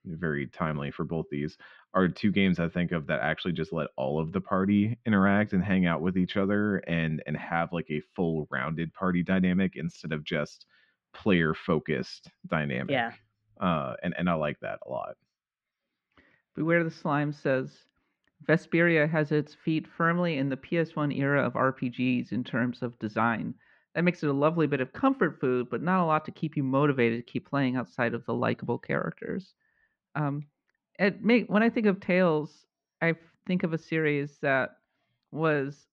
very timely for both these are two games I think of that actually just let all of the party interact and hang out with each other and and have like a full rounded party dynamic instead of just player focused dynamic. Yeah, uh, and and I like that a lot. where the slime says Vesperia has its feet firmly in the PS one era of RPGs in terms of design. That makes it a lovely bit of comfort food, but not a lot to keep you motivated to keep playing outside of the likable characters. Um, it may, when I think of Tales, I think of a series that was